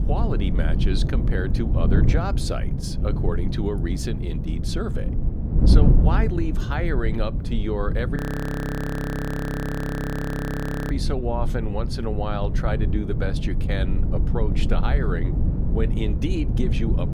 matches compared to other job sites, according to a recent Indeed survey. So why leave hiring up to your every so often, once in a while, try to do the best you can approach to hiring when Indeed gives you a